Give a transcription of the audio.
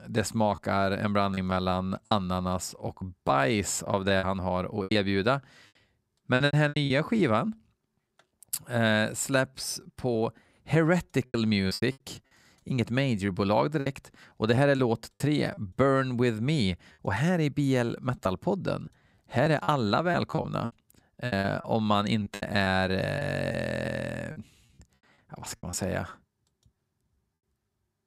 det smakar en blandning mellan ananas och bajs av det han har att erbjuda. Men den här nya skivan Uh, släpps på Heretical Music, inget majorbolag direkt och det här är låt 3, Burn with me och här är BL Metalpodden här är alla välkomna uh, om man inte är... Uh, ja, vad ska man säga?